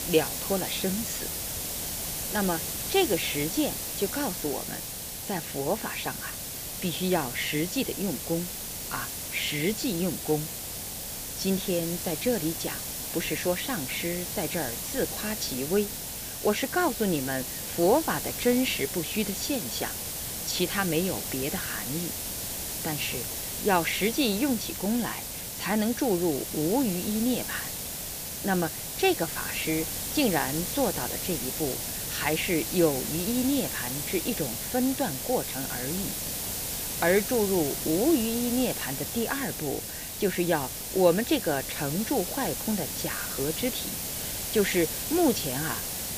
了脱了生死，那么这个实践就告诉我们在佛法上啊，必须要实际的用功啊，实际用功。今天在这里讲。不是说上师在这儿自夸其威，我是告诉你们佛法的真实不虚的现象，其他没有别的含义。但是要实际用起功来，才能注入无余一涅盘。那么这个法师竟然做到的这一步，还是有余一涅盘之一种分段过程而已。而注入无余一涅盘的第二步，就是要我们这个成住坏空的假合之体，就是目前啊